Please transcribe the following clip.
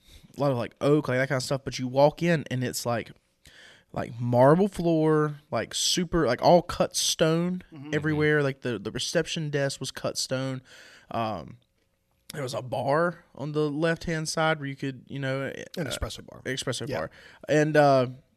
a lot of like oak, like that kind of stuff, but you walk in and it's like like marble floor, like super like all cut stone mm-hmm. everywhere. Like the the reception desk was cut stone. Um there was a bar on the left-hand side where you could you know an espresso uh, bar expresso yeah. bar and uh